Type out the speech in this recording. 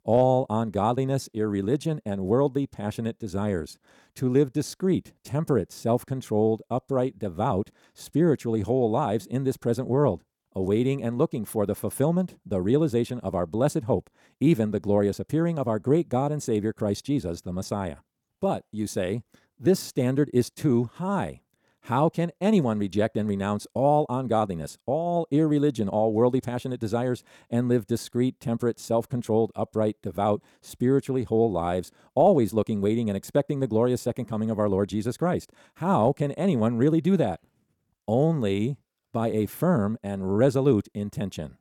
all ungodliness, irreligion, and worldly passionate desires, to live discreet, temperate, self controlled, upright, devout, spiritually whole lives in this present world. Awaiting and looking for the fulfillment, the realization of our blessed hope, even the glorious appearing of our great God and Savior, Christ Jesus, the Messiah. But, you say, this standard is too high. How can anyone reject and renounce all ungodliness, all irreligion, all worldly passionate desires, and live discreet, temperate, self controlled, upright, devout, spiritually whole lives, always looking, waiting, and expecting the glorious second coming of our Lord Jesus Christ? How can anyone really do that? Only by a firm and resolute intention.